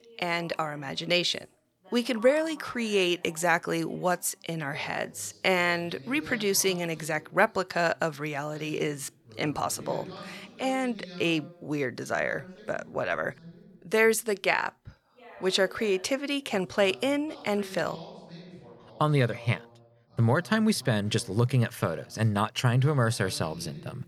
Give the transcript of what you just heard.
and our imagination. We can rarely create exactly what's in our heads, and reproducing an exact replica of reality is impossible and a weird desire, but whatever. There's the gap, which our creativity can play in and fill. On the other hand, the more time we spend just looking at photos and not trying to immerse ourselves in them,